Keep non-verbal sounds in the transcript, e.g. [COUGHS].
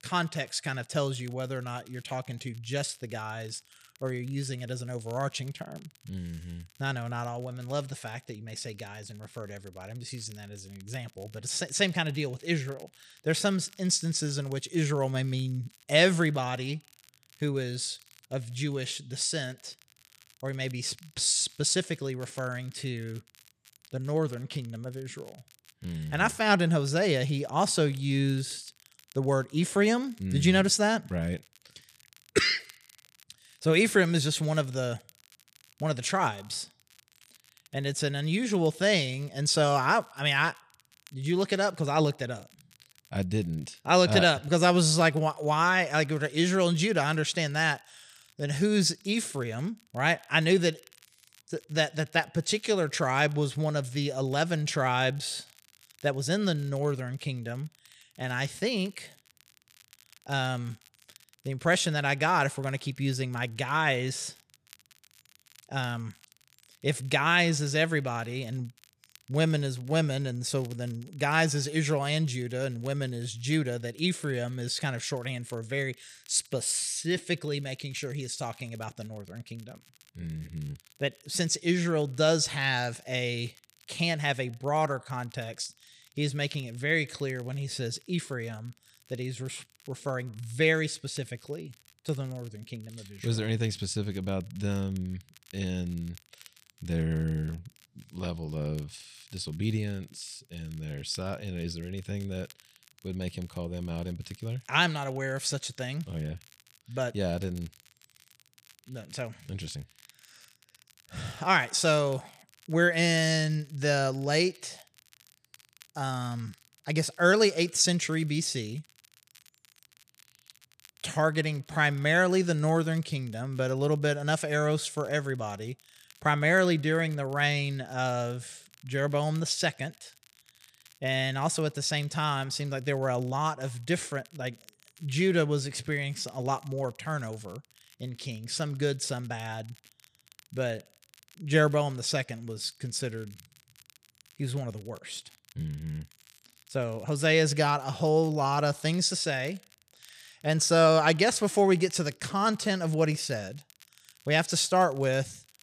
context kind of tells you whether or not you're talking to just the guys or you're using it as an overarching term. Mm-hmm. Now, I know not all women love the fact that you may say guys and refer to everybody. I'm just using that as an example, but it's the same kind of deal with Israel. There's some instances in which Israel may mean everybody who is of Jewish descent, or he may be sp- specifically referring to the northern kingdom of Israel. Mm-hmm. And I found in Hosea, he also used the word Ephraim. Mm-hmm. Did you notice that? Right. [COUGHS] So Ephraim is just one of the, one of the tribes and it's an unusual thing. And so I, I mean, I, did you look it up? Cause I looked it up. I didn't. I looked uh, it up because I was like, why I go to Israel and Judah. I understand that. Then who's Ephraim. Right. I knew that that, that that particular tribe was one of the 11 tribes that was in the Northern kingdom. And I think, um, the impression that i got if we're going to keep using my guys um, if guys is everybody and women is women and so then guys is israel and judah and women is judah that ephraim is kind of shorthand for very specifically making sure he is talking about the northern kingdom mm-hmm. that since israel does have a can't have a broader context he's making it very clear when he says ephraim that he's re- Referring very specifically to the Northern Kingdom of Israel. Was there anything specific about them in their level of disobedience their, and their is there anything that would make him call them out in particular? I'm not aware of such a thing. Oh yeah, but yeah, I didn't. No, so interesting. [SIGHS] All right, so we're in the late, um, I guess, early eighth century BC. Targeting primarily the northern kingdom, but a little bit enough arrows for everybody, primarily during the reign of Jeroboam the Second. And also at the same time, seemed like there were a lot of different, like Judah was experiencing a lot more turnover in kings, some good, some bad. But Jeroboam II was considered he was one of the worst. Mm-hmm. So Hosea's got a whole lot of things to say. And so, I guess before we get to the content of what he said, we have to start with